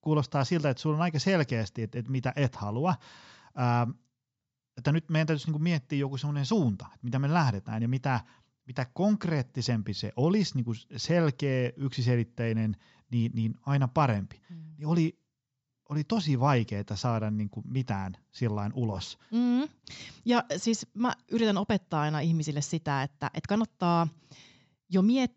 kuulostaa siltä, että sulla on aika selkeästi, että, että mitä et halua, Ö, että nyt meidän täytyisi niin miettiä joku semmoinen suunta, että mitä me lähdetään ja mitä, mitä konkreettisempi se olisi, niin kuin selkeä, yksiselitteinen, niin, niin aina parempi. Mm. Niin oli, oli tosi vaikeaa saada niin kuin mitään sillä mm. Ja ulos. Siis mä yritän opettaa aina ihmisille sitä, että, että kannattaa jo